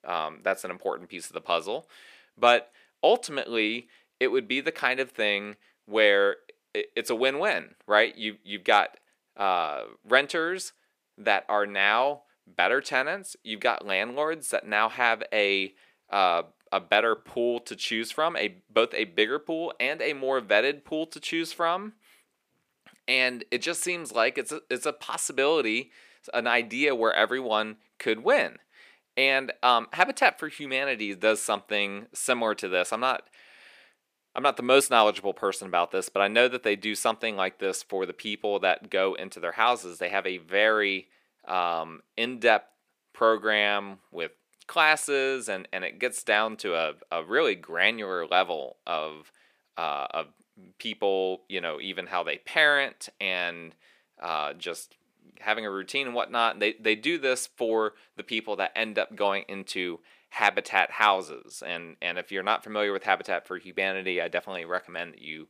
that's an important piece of the puzzle. But ultimately, it would be the kind of thing. Where it's a win-win, right? You you've got uh, renters that are now better tenants. You've got landlords that now have a uh, a better pool to choose from, a both a bigger pool and a more vetted pool to choose from. And it just seems like it's it's a possibility, an idea where everyone could win. And um, Habitat for Humanity does something similar to this. I'm not. I'm not the most knowledgeable person about this, but I know that they do something like this for the people that go into their houses. They have a very um, in-depth program with classes, and, and it gets down to a, a really granular level of uh, of people, you know, even how they parent and uh, just having a routine and whatnot. They they do this for the people that end up going into. Habitat houses, and and if you're not familiar with Habitat for Humanity, I definitely recommend that you